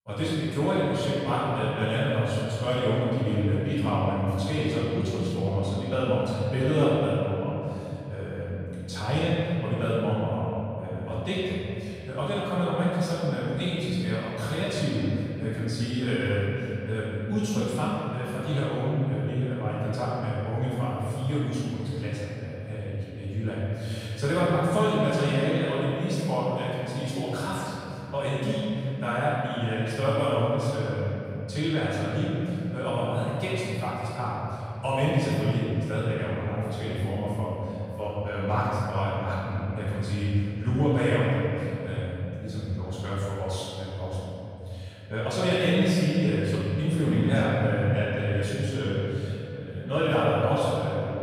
Og det, som vi gjorde i det projekt, var øh, blandt andet at spørge de unge, om de ville bidrage med nogle forskellige sådan udtryksformer. Så vi bad dem om at tage billeder, vi bad dem om at øh, tegne, og vi bad dem om at, øh, at digte. Og det er der kommet nogle rigtig sådan poetiske og kreative kan man sige, udtryk frem fra de her unge. Vi var i kontakt med unge fra fire udskolingsklasser her i Jylland. Så det var et mangfoldigt materiale, og det viste, hvor kan man sige, stor kraft og energi der er i større børn og unges tilværelse og liv, og hvor meget agens de faktisk har. Og de selvfølgelig stadigvæk er underlagt forskellige former for, for øh, magt og at magten øh, kan man sige lurer bag om dem, øh, ligesom den jo også gør for os øh, voksne. Øh, og så vil jeg endelig sige øh, som indflyvningen her, mm-hmm. øh, at øh, jeg synes øh, noget af det der har været godt